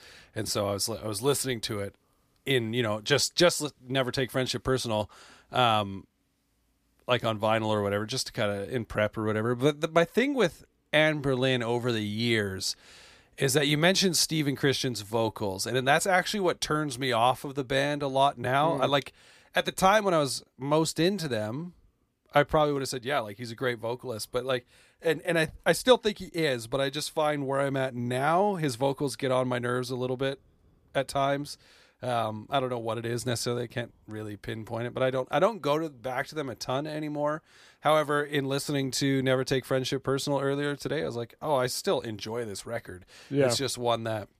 and so i was I was listening to it in you know just just li- never take friendship personal um like on vinyl or whatever just to kind of in prep or whatever but the, my thing with anne berlin over the years is that you mentioned stephen christian's vocals and, and that's actually what turns me off of the band a lot now mm-hmm. I like at the time when i was most into them i probably would have said yeah like he's a great vocalist but like and, and I, I still think he is but i just find where i'm at now his vocals get on my nerves a little bit at times um, i don't know what it is necessarily i can't really pinpoint it but i don't i don't go to back to them a ton anymore however in listening to never take friendship personal earlier today i was like oh i still enjoy this record yeah. it's just one that